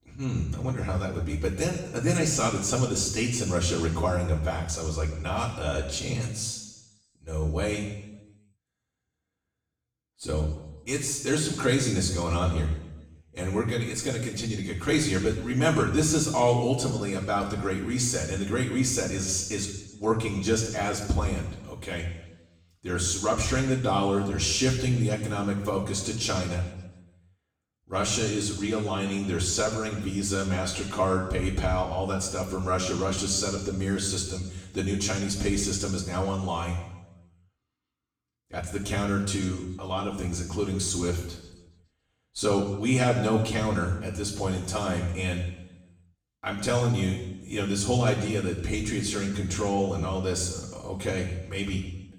hmm, I wonder how that would be. But then then I saw that some of the states in Russia are requiring a vax. I was like, not a chance. No way. So it's there's some craziness going on here. And we're going it's gonna continue to get crazier. But remember, this is all ultimately about the Great Reset, and the Great Reset is is working just as planned. Okay, they're rupturing the dollar. They're shifting the economic focus to China. Russia is realigning. They're severing Visa, Mastercard, PayPal, all that stuff from Russia. Russia set up the mirror system. The new Chinese pay system is now online. That's the counter to a lot of things, including Swift. So we have no counter at this point in time. And I'm telling you, you know, this whole idea that Patriots are in control and all this. Okay, maybe